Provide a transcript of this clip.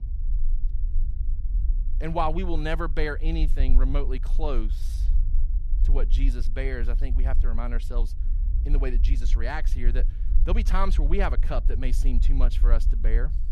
And while we will never bear anything remotely close to what Jesus bears, I think we have to remind ourselves in the way that Jesus reacts here that. There'll be times where we have a cup that may seem too much for us to bear,